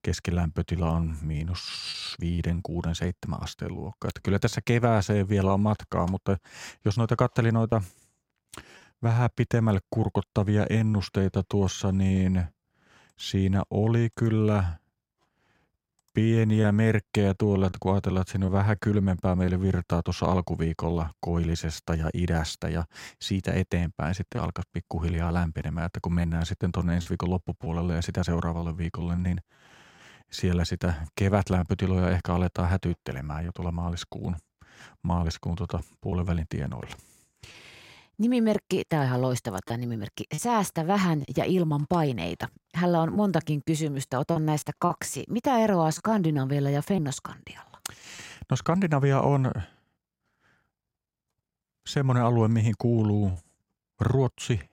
keskilämpötila on miinus 5-6-7 asteen luokkaa. Kyllä tässä kevääseen vielä on matkaa, mutta jos noita katteli noita vähän pitemmälle kurkottavia ennusteita tuossa, niin siinä oli kyllä pieniä merkkejä tuolla, että kun ajatellaan, että siinä on vähän kylmempää meille virtaa tuossa alkuviikolla koillisesta ja idästä ja siitä eteenpäin sitten alkaa pikkuhiljaa lämpenemään, että kun mennään sitten tuonne ensi viikon loppupuolelle ja sitä seuraavalle viikolle, niin siellä sitä kevätlämpötiloja ehkä aletaan hätyttelemään jo tuolla maaliskuun, maaliskuun tuota puolenvälin tienoilla. Nimimerkki, tämä on ihan loistava tämä nimimerkki, säästä vähän ja ilman paineita. Hällä on montakin kysymystä, otan näistä kaksi. Mitä eroaa Skandinavialla ja Fennoskandialla? No Skandinavia on semmoinen alue, mihin kuuluu Ruotsi,